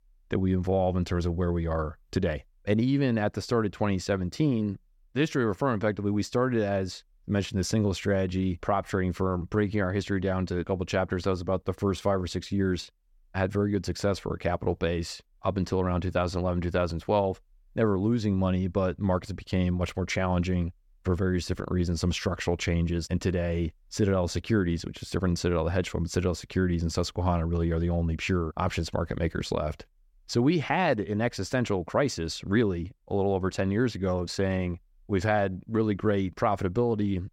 that we evolve in terms of where we are today. And even at the start of 2017, the history of a firm, effectively, we started as mentioned, a single strategy prop trading firm, breaking our history down to a couple of chapters. That was about the first five or six years. had very good success for a capital base up until around 2011, 2012, never losing money, but markets became much more challenging for various different reasons, some structural changes. And today, Citadel Securities, which is different than Citadel Hedge Fund, but Citadel Securities and Susquehanna really are the only pure options market makers left. So we had an existential crisis, really, a little over 10 years ago of saying, We've had really great profitability,